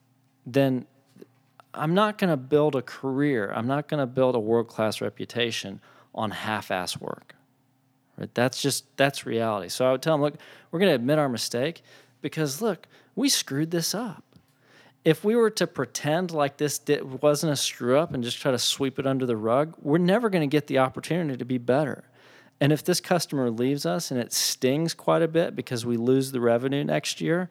then I'm not going to build a career. I'm not going to build a world-class reputation on half-ass work but that's just that's reality so i would tell them look we're going to admit our mistake because look we screwed this up if we were to pretend like this wasn't a screw up and just try to sweep it under the rug we're never going to get the opportunity to be better and if this customer leaves us and it stings quite a bit because we lose the revenue next year